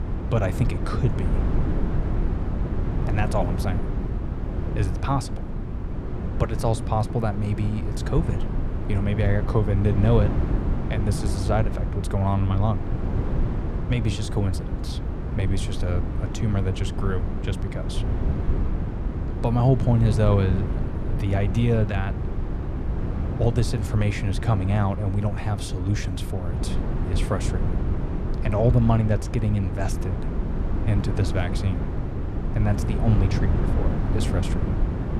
but I think it could be, and that's all I'm saying is it's possible, but it's also possible that maybe it's COVID. You know, maybe I got COVID and didn't know it, and this is a side effect. What's going on in my lung? Maybe it's just coincidence. Maybe it's just a, a tumor that just grew just because. But my whole point is, though, is the idea that all this information is coming out and we don't have solutions for it is frustrating. And all the money that's getting invested into this vaccine, and that's the only treatment for it, is frustrating.